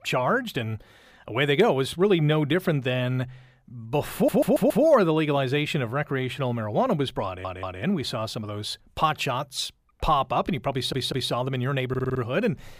charged, and away they go. It's really no different than before the legalization of recreational marijuana was brought in, we saw some of those pot shots pop up and you probably saw them in your neighborhood and